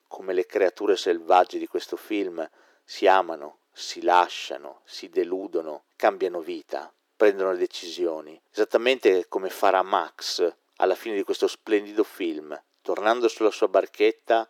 come le creature selvagge di questo film, si amano, si lasciano, si deludono, cambiano vita, prendono decisioni, esattamente come farà Max alla fine di questo splendido film, tornando sulla sua barchetta